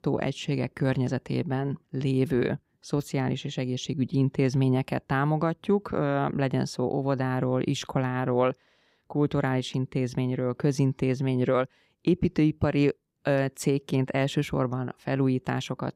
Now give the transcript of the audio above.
egységek környezetében lévő Szociális és egészségügyi intézményeket támogatjuk, legyen szó óvodáról, iskoláról, kulturális intézményről, közintézményről. Építőipari cégként elsősorban felújításokat,